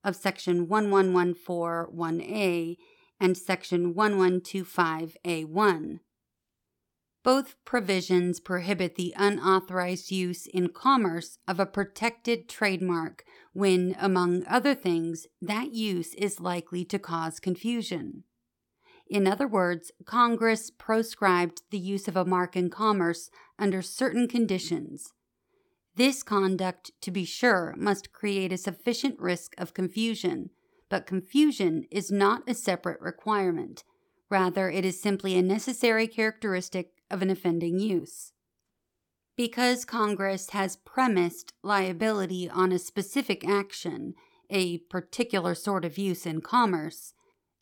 of Section 11141A and Section 1125A1. Both provisions prohibit the unauthorized use in commerce of a protected trademark when, among other things, that use is likely to cause confusion. In other words, Congress proscribed the use of a mark in commerce under certain conditions. This conduct, to be sure, must create a sufficient risk of confusion, but confusion is not a separate requirement. Rather, it is simply a necessary characteristic of an offending use. Because Congress has premised liability on a specific action, a particular sort of use in commerce,